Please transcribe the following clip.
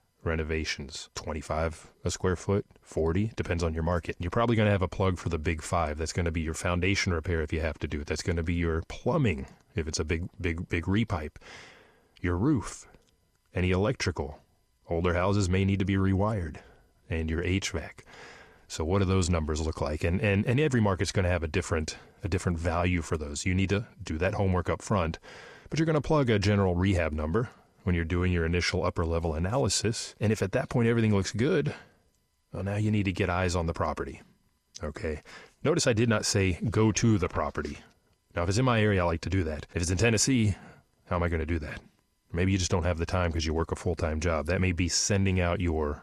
renovations. 25 a square foot, 40, depends on your market. You're probably going to have a plug for the big five that's going to be your foundation repair if you have to do it. That's going to be your plumbing if it's a big big big repipe, your roof, any electrical. Older houses may need to be rewired and your HVAC. So, what do those numbers look like? And, and, and every market's going to have a different a different value for those. You need to do that homework up front. But you're going to plug a general rehab number when you're doing your initial upper level analysis. And if at that point everything looks good, well, now you need to get eyes on the property. Okay. Notice I did not say go to the property. Now, if it's in my area, I like to do that. If it's in Tennessee, how am I going to do that? maybe you just don't have the time cuz you work a full-time job that may be sending out your